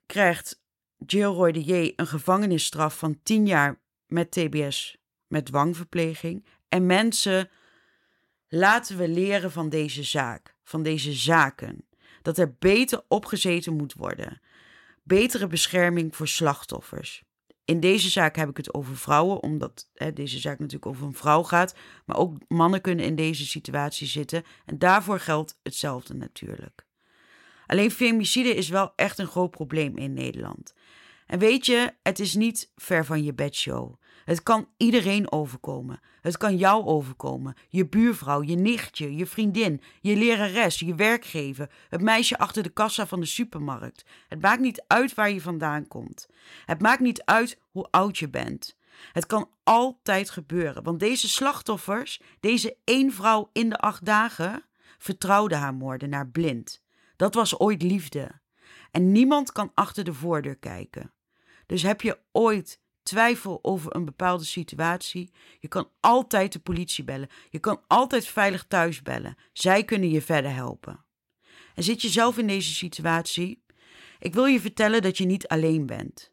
krijgt G. Roy de J een gevangenisstraf van tien jaar met tbs, met dwangverpleging. En mensen, laten we leren van deze zaak, van deze zaken. Dat er beter opgezeten moet worden. Betere bescherming voor slachtoffers. In deze zaak heb ik het over vrouwen, omdat hè, deze zaak natuurlijk over een vrouw gaat. Maar ook mannen kunnen in deze situatie zitten. En daarvoor geldt hetzelfde natuurlijk. Alleen femicide is wel echt een groot probleem in Nederland. En weet je, het is niet ver van je bedshow. Het kan iedereen overkomen. Het kan jou overkomen. Je buurvrouw, je nichtje, je vriendin, je lerares, je werkgever. Het meisje achter de kassa van de supermarkt. Het maakt niet uit waar je vandaan komt. Het maakt niet uit hoe oud je bent. Het kan altijd gebeuren. Want deze slachtoffers, deze één vrouw in de acht dagen, vertrouwden haar moorden naar blind. Dat was ooit liefde. En niemand kan achter de voordeur kijken. Dus heb je ooit twijfel over een bepaalde situatie? Je kan altijd de politie bellen. Je kan altijd veilig thuis bellen. Zij kunnen je verder helpen. En zit je zelf in deze situatie? Ik wil je vertellen dat je niet alleen bent.